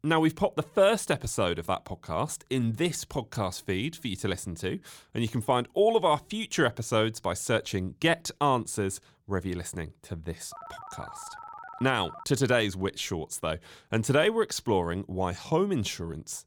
Now, we've popped the first episode of that podcast in this podcast feed for you to listen to, and you can find all of our future episodes by searching Get Answers wherever you're listening to this podcast. Now, to today's Witch Shorts, though, and today we're exploring why home insurance